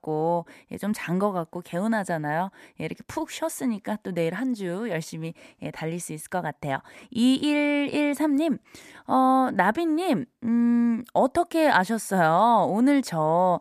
예, 좀잔것 같고, 개운하잖아요. 예, 이렇게 푹쉬었으니 또 내일 한주 열심히 달릴 수 있을 것 같아요. 2113님, 어, 나비님 음, 어떻게 아셨어요? 오늘 저